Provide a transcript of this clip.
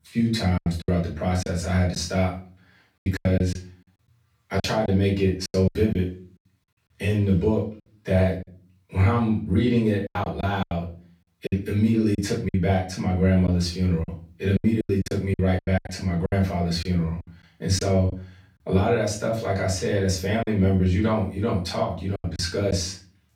few times throughout the process I had to stop because I tried to make it so vivid in the book. That when I'm reading it out loud, it immediately took me back to my grandmother's funeral. It immediately took me right back to my grandfather's funeral. And so, a lot of that stuff, like I said, as family members, you don't, you don't talk, you don't discuss